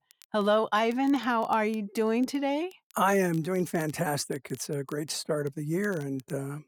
Hello Ivan, how are you doing today? I am doing fantastic. It's a great start of the year and